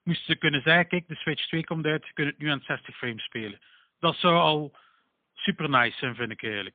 Moesten ze kunnen zeggen, kijk, de Switch 2 komt uit, ze kunnen het nu aan het 60 frames spelen. Dat zou al super nice zijn, vind ik